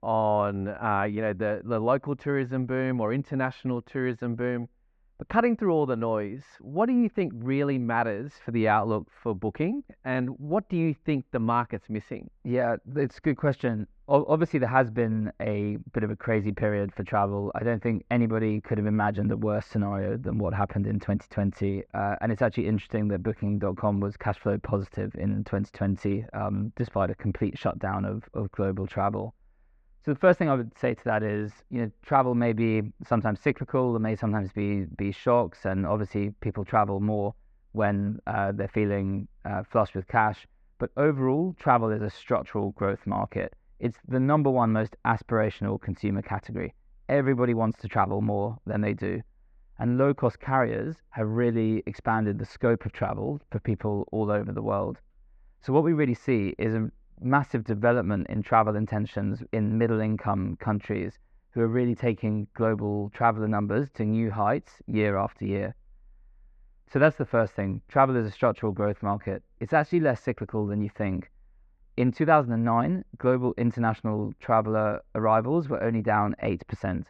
on uh, you know the, the local tourism boom or international tourism boom but cutting through all the noise what do you think really matters for the outlook for booking and what do you think the market's missing? yeah it's a good question. Obviously, there has been a bit of a crazy period for travel. I don't think anybody could have imagined a worse scenario than what happened in 2020. Uh, and it's actually interesting that booking.com was cash flow positive in 2020 um, despite a complete shutdown of, of global travel. So the first thing I would say to that is you know travel may be sometimes cyclical, there may sometimes be be shocks, and obviously people travel more when uh, they're feeling uh, flush with cash. But overall, travel is a structural growth market. It's the number one most aspirational consumer category. Everybody wants to travel more than they do. And low cost carriers have really expanded the scope of travel for people all over the world. So, what we really see is a massive development in travel intentions in middle income countries who are really taking global traveler numbers to new heights year after year. So, that's the first thing. Travel is a structural growth market, it's actually less cyclical than you think in 2009 global international traveller arrivals were only down 8% and